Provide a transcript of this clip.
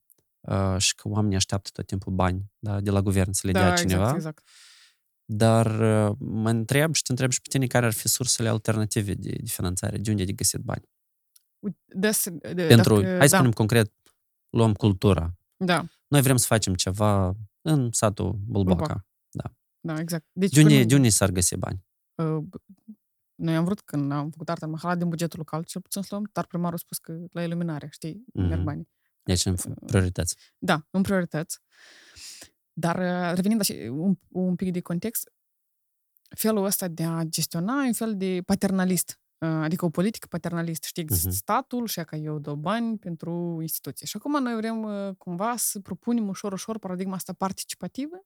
uh, și că oamenii așteaptă tot timpul bani da, de la guvern să le da, dea exact, cineva. exact, Dar uh, mă întreb, și te întreb și pe tine care ar fi sursele alternative de, de finanțare, de unde ai găsit bani. Des, de, pentru, de, de, de, de, hai să da. spunem concret, luăm cultura. Da. Noi vrem să facem ceva în satul Bulboca da. da, exact. Deci de, unde, prin... de unde s-ar găsi bani? Uh, noi am vrut, când am făcut arta, mă din bugetul local, cel puțin să luăm, dar primarul a spus că la iluminare, știi, merg mm-hmm. banii. Deci în f- uh, priorități. Da, în priorități. Dar revenind la și un, un pic de context, felul ăsta de a gestiona e un fel de paternalist. Adică o politică paternalistă. Știi, există uh-huh. statul și ea ca eu dau bani pentru instituție. Și acum noi vrem cumva să propunem ușor-ușor paradigma asta participativă,